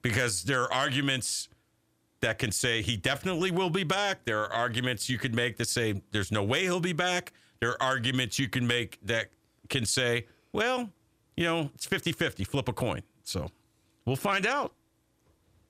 Because there are arguments that can say he definitely will be back there are arguments you could make that say there's no way he'll be back there are arguments you can make that can say well you know it's 50-50 flip a coin so we'll find out